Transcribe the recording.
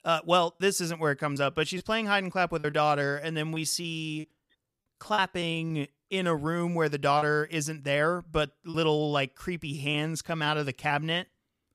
uh, well, this isn't where it comes up, but she's playing hide and clap with her daughter. And then we see clapping in a room where the daughter isn't there, but little, like, creepy hands come out of the cabinet.